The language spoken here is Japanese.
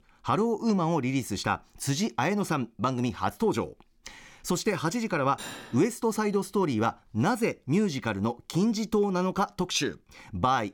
、ハローウーマンをリリースした辻彩乃のさん番組初登場。そして八時からはウエストサイドストーリーはなぜミュージカルの金字塔なのか特集。by